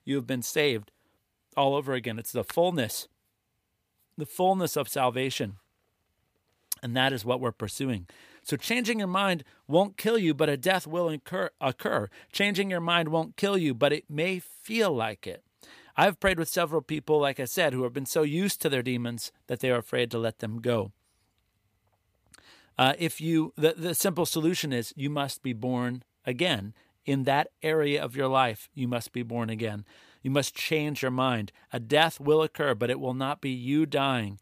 you've been saved all over again. It's the fullness, the fullness of salvation and that is what we're pursuing so changing your mind won't kill you but a death will incur, occur changing your mind won't kill you but it may feel like it i've prayed with several people like i said who have been so used to their demons that they are afraid to let them go uh, if you the, the simple solution is you must be born again. In that area of your life, you must be born again. You must change your mind. A death will occur, but it will not be you dying.